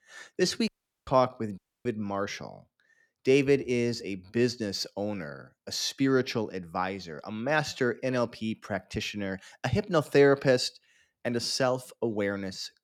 This week, talk with David Marshall. David is a business owner, a spiritual advisor, a master NLP practitioner, a hypnotherapist, and a self awareness